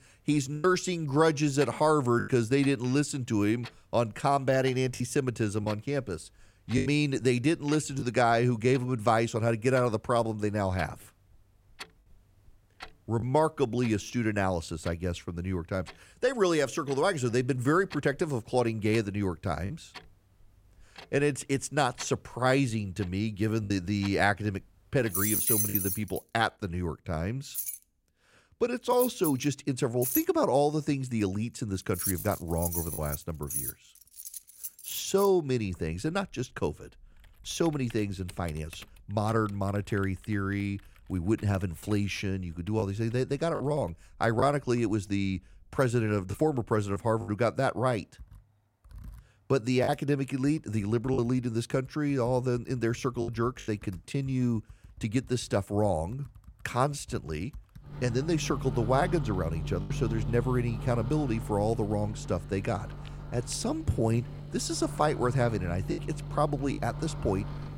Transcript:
He's nursing grudges at Harvard because they didn't listen to him on combating anti Semitism on campus. You mean they didn't listen to the guy who gave them advice on how to get out of the problem they now have? remarkably astute analysis, I guess, from the New York Times. They really have circled the wagons. so they've been very protective of Claudine Gay of the New York Times. And it's it's not surprising to me, given the, the academic pedigree of so many of the people at the New York Times. But it's also just in several... Think about all the things the elites in this country have gotten wrong over the last number of years. So many things, and not just COVID. So many things in finance. Modern monetary theory... We wouldn't have inflation. You could do all these things. They, they got it wrong. Ironically, it was the president of the former president of Harvard who got that right. But the academic elite, the liberal elite in this country, all the, in their circle of jerks, they continue to get this stuff wrong constantly. And then they circled the wagons around each other, so there's never any accountability for all the wrong stuff they got. At some point, this is a fight worth having, and I think it's probably at this point